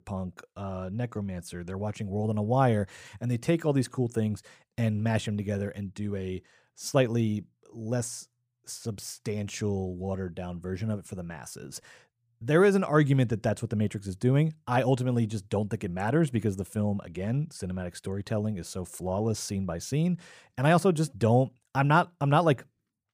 uh, Necromancer. They're watching World on a Wire, and they take all these cool things and mash them together and do a slightly less substantial, watered down version of it for the masses. There is an argument that that's what the Matrix is doing. I ultimately just don't think it matters because the film, again, cinematic storytelling is so flawless, scene by scene, and I also just don't. I'm not. I'm not like.